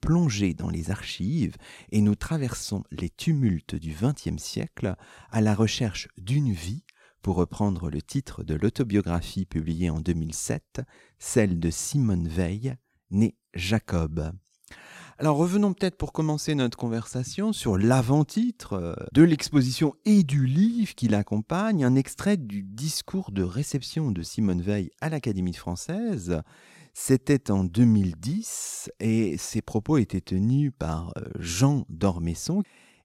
dans les archives et nous traversons les tumultes du XXe siècle à la recherche d'une vie, pour reprendre le titre de l'autobiographie publiée en 2007, celle de Simone Veil, née Jacob. Alors, revenons peut-être pour commencer notre conversation sur l'avant-titre de l'exposition et du livre qui l'accompagne, un extrait du discours de réception de Simone Veil à l'Académie de Française. C'était en 2010 et ses propos étaient tenus par Jean Dormesson.